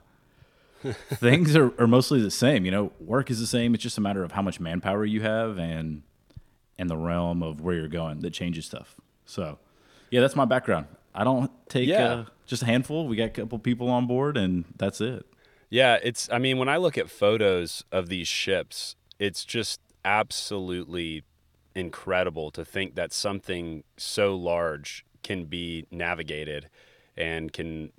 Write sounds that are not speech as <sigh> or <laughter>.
<laughs> things are, are mostly the same. You know, work is the same. It's just a matter of how much manpower you have, and and the realm of where you're going that changes stuff. So, yeah, that's my background. I don't take yeah. uh, just a handful. We got a couple people on board, and that's it. Yeah, it's. I mean, when I look at photos of these ships, it's just absolutely incredible to think that something so large can be navigated and can,